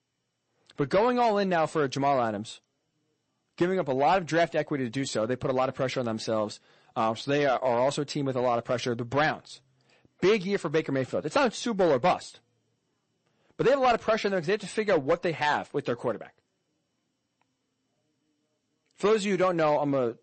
But going all in now for Jamal Adams, giving up a lot of draft equity to do so. They put a lot of pressure on themselves. Uh, so they are also a team with a lot of pressure. The Browns, big year for Baker Mayfield. It's not a Super Bowl or bust. But they have a lot of pressure on them because they have to figure out what they have with their quarterback. For those of you who don't know, I'm a